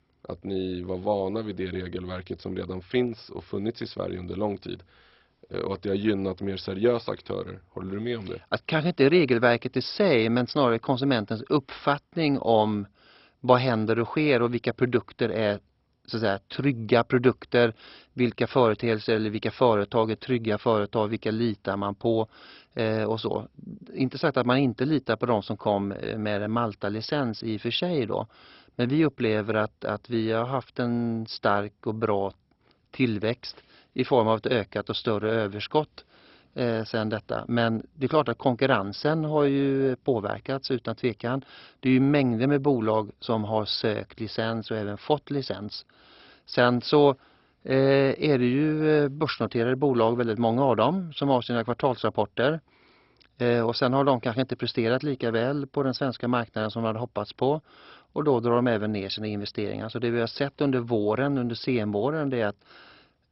Att ni var vana vid det regelverket som redan finns och funnits i Sverige under lång tid och att det har gynnat mer seriösa aktörer. Håller du med om det? Att Kanske inte regelverket i sig, men snarare konsumentens uppfattning om vad händer och sker och vilka produkter är så att säga trygga produkter. Vilka företeelser eller vilka företag är trygga företag? Vilka litar man på eh, och så? Inte sagt att man inte litar på de som kom med en Malta-licens i och för sig då. men vi upplever att, att vi har haft en stark och bra tillväxt i form av ett ökat och större överskott eh, sen detta. Men det är klart att konkurrensen har ju påverkats utan tvekan. Det är ju mängder med bolag som har sökt licens och även fått licens. Sen så eh, är det ju börsnoterade bolag, väldigt många av dem, som har sina kvartalsrapporter. Eh, och Sen har de kanske inte presterat lika väl på den svenska marknaden som de hade hoppats på. Och Då drar de även ner sina investeringar. Så Det vi har sett under våren, under senvåren det är att